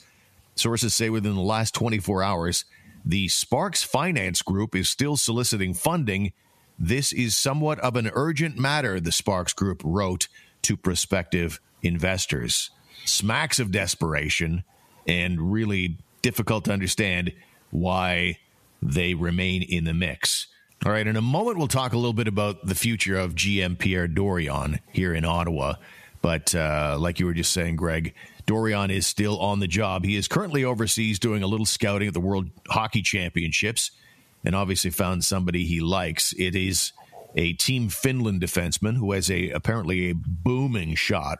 Sources say within the last twenty four hours, the Sparks Finance Group is still soliciting funding. This is somewhat of an urgent matter, the Sparks Group wrote to prospective investors. Smacks of desperation and really difficult to understand why they remain in the mix. All right, in a moment, we'll talk a little bit about the future of GM Pierre Dorian here in Ottawa. But uh, like you were just saying, Greg, Dorian is still on the job. He is currently overseas doing a little scouting at the World Hockey Championships. And obviously, found somebody he likes. It is a Team Finland defenseman who has a apparently a booming shot,